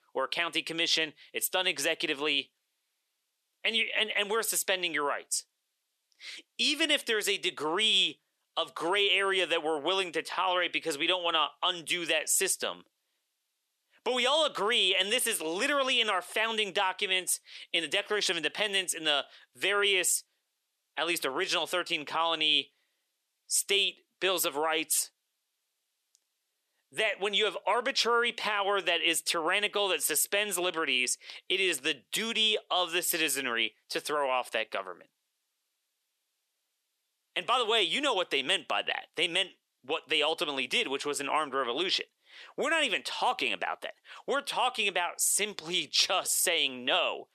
or a county commission. It's done executively. And you and and we're suspending your rights. Even if there's a degree of gray area that we're willing to tolerate because we don't want to undo that system, but we all agree, and this is literally in our founding documents, in the Declaration of Independence, in the various at least original 13 Colony State Bills of Rights, that when you have arbitrary power that is tyrannical, that suspends liberties, it is the duty of the citizenry to throw off that government. And by the way, you know what they meant by that. They meant what they ultimately did, which was an armed revolution. We're not even talking about that. We're talking about simply just saying no